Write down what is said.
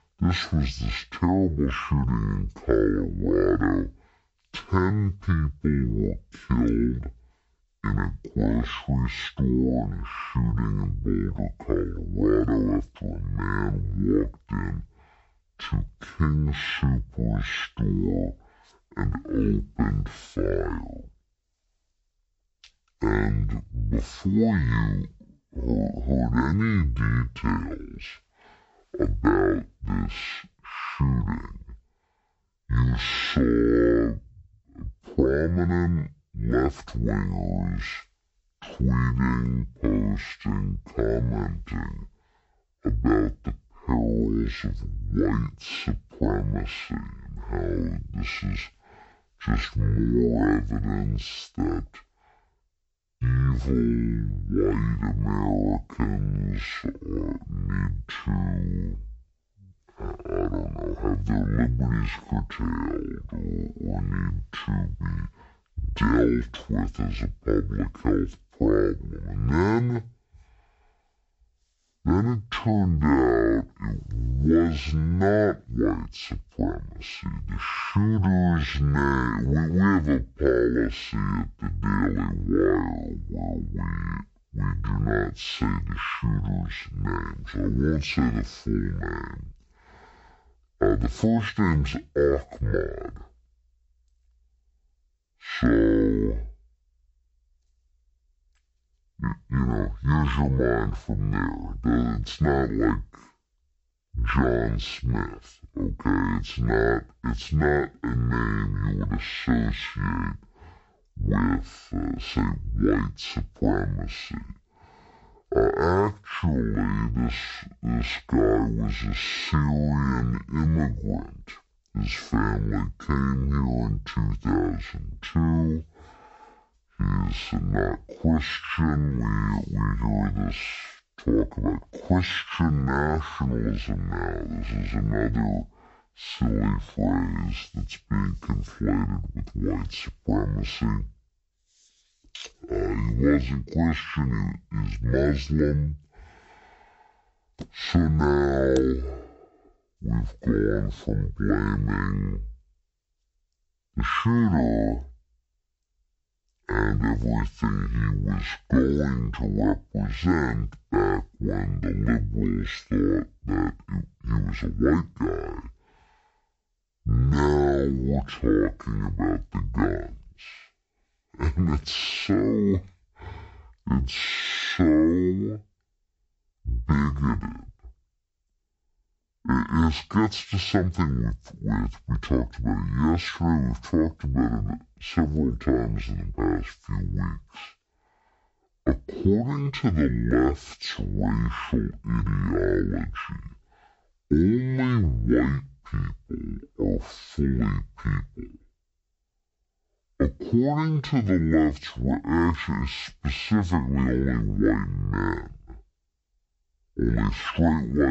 This was this terrible shooting in Colorado. Ten people were killed in a grocery store in a shooting in Boulder, Colorado. After a man walked in to King Super's store and opened fire and before you heard any details about this shooting you saw prominent left-wingers tweeting posting commenting about the perils of white supremacy and how this is just more evidence that evil white americans are, need to i don't know have their liberties curtailed or, or need to be dealt with as a public health problem and then then it turned out it was not white supremacy the shooter's name we, we have a policy at the daily wire where we, we do not say the shooter's name so i won't say the full name uh, the first name is ahmad so you, you know use your mind from there it's not like john smith okay it's not, it's not a name you would associate with uh, say white supremacy uh, actually this, this guy was a syrian immigrant his family came here in 2002 He's not Christian. We, we hear this talk about Christian nationalism now. This is another silly phrase that's being conflated with white supremacy. Uh, he wasn't Christian. He, he's Muslim. So now we've gone from blaming the shooter and everything he was going to represent back when the liberals thought that it, he was a white guy. Now we're talking about the guns. And it's so, it's so bigoted. It gets to something we we talked about it yesterday. We've talked about it several times in the past few weeks. According to the left's racial ideology, only white people are fully people. According to the left's actually specifically only white men, only straight white men, only straight